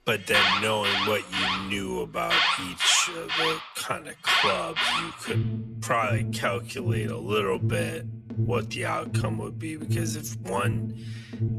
but then knowing what you knew about each of the kind of clubs you could probably calculate a little bit what the outcome would be because if one